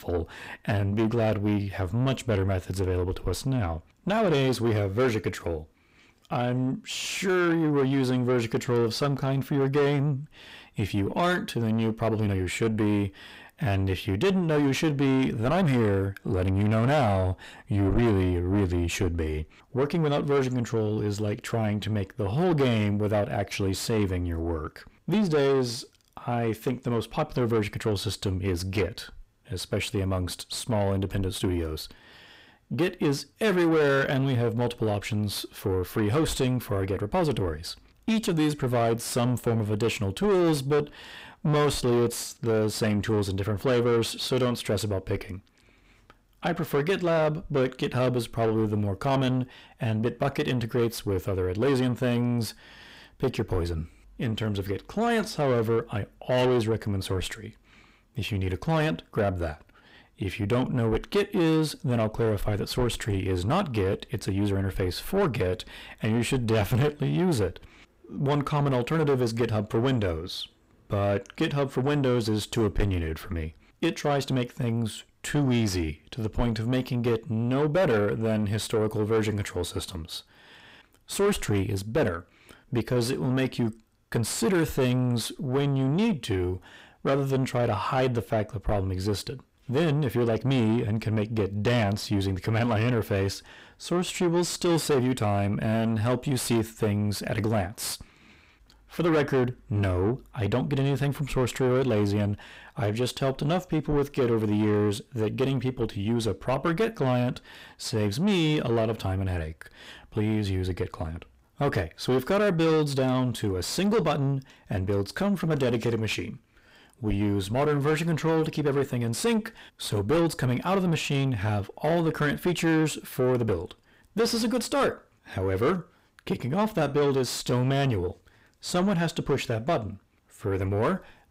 and be glad we have much better methods available to us now. Nowadays, we have Version Control. I'm sure you are using Version Control of some kind for your game. If you aren't, then you probably know you should be. And if you didn't know you should be, then I'm here letting you know now you really, really should be. Working without version control is like trying to make the whole game without actually saving your work. These days, I think the most popular version control system is Git, especially amongst small independent studios. Git is everywhere, and we have multiple options for free hosting for our Git repositories. Each of these provides some form of additional tools, but Mostly it's the same tools in different flavors, so don't stress about picking. I prefer Gitlab, but GitHub is probably the more common and Bitbucket integrates with other Atlassian things. Pick your poison. In terms of Git clients, however, I always recommend Sourcetree. If you need a client, grab that. If you don't know what Git is, then I'll clarify that Sourcetree is not Git, it's a user interface for Git, and you should definitely use it. One common alternative is GitHub for Windows. But GitHub for Windows is too opinionated for me. It tries to make things too easy, to the point of making Git no better than historical version control systems. SourceTree is better because it will make you consider things when you need to rather than try to hide the fact the problem existed. Then, if you're like me and can make Git dance using the command line interface, SourceTree will still save you time and help you see things at a glance. For the record, no, I don't get anything from SourceTree or Atlassian. I've just helped enough people with Git over the years that getting people to use a proper Git client saves me a lot of time and headache. Please use a Git client. Okay, so we've got our builds down to a single button, and builds come from a dedicated machine. We use modern version control to keep everything in sync, so builds coming out of the machine have all the current features for the build. This is a good start. However, kicking off that build is still manual. Someone has to push that button. Furthermore,